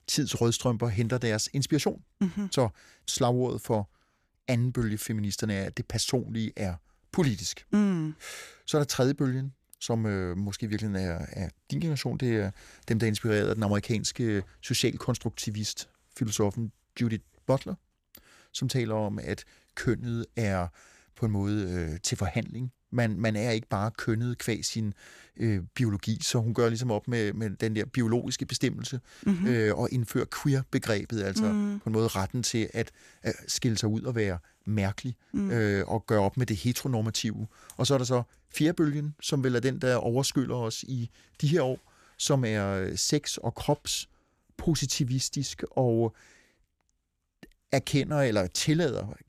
tids rødstrømper henter deres inspiration. Mm-hmm. Så slagordet for anden bølge feministerne er, at det personlige er politisk. Mm. Så er der tredje bølgen, som øh, måske virkelig er, er din generation. Det er dem, der er inspireret af den amerikanske socialkonstruktivist- filosofen Judith Butler, som taler om, at kønnet er på en måde øh, til forhandling. Man, man er ikke bare kønnet kvæg sin øh, biologi, så hun gør ligesom op med, med den der biologiske bestemmelse mm-hmm. øh, og indfører queer-begrebet, altså mm-hmm. på en måde retten til at, at skille sig ud og være mærkelig mm-hmm. øh, og gøre op med det heteronormative. Og så er der så Fjerbølgen, som vel er den, der overskylder os i de her år, som er sex og krops positivistisk og erkender eller tillader